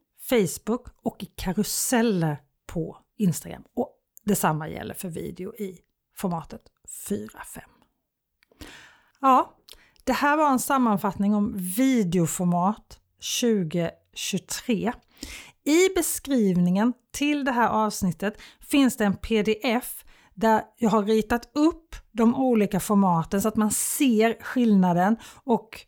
Facebook och i karuseller på Instagram. Och Detsamma gäller för video i formatet 4.5. Ja, det här var en sammanfattning om videoformat 2023. I beskrivningen till det här avsnittet finns det en pdf där jag har ritat upp de olika formaten så att man ser skillnaden och